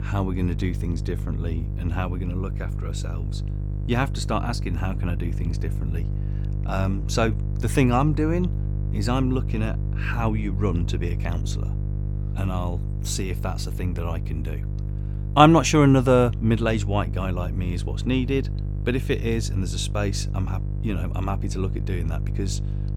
how we're going to do things differently and how we're going to look after ourselves. You have to start asking, how can I do things differently? Um, so the thing I'm doing is I'm looking at how you run to be a counsellor, and I'll see if that's a thing that I can do. I'm not sure another middle-aged white guy like me is what's needed, but if it is and there's a space, I'm hap- you know I'm happy to look at doing that because